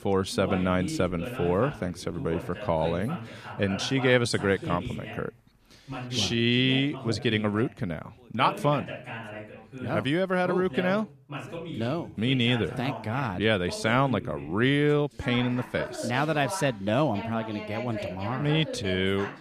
213-214-7974 thanks everybody for calling and she gave us a great compliment kurt wow. she was getting a root canal not fun no. have you ever had Ooh. a root canal no me neither thank god yeah they sound like a real pain in the face now that i've said no i'm probably gonna get one tomorrow me too uh